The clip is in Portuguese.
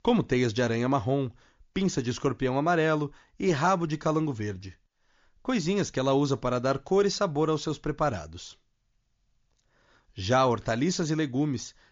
Como teias de aranha marrom, pinça de escorpião amarelo e rabo de calango verde. Coisinhas que ela usa para dar cor e sabor aos seus preparados. Já hortaliças e legumes